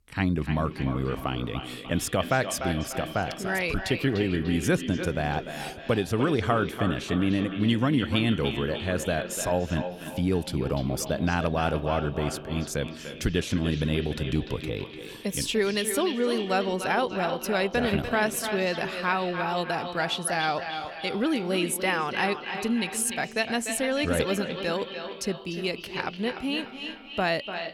Kind of marking we were finding. And Scuff X being Scuff X, it's right. particularly resistant to that, but it's a really hard finish. I mean, and it, when you run your hand over it, it has that solvent feel to it almost that not a lot of water based paints have traditionally been able to duplicate. It's you true. Know? And it still really levels out well, too. I've been Definitely. impressed with how well that brushes out. It really lays down. I didn't expect that necessarily because right. it wasn't built to be a cabinet paint, but.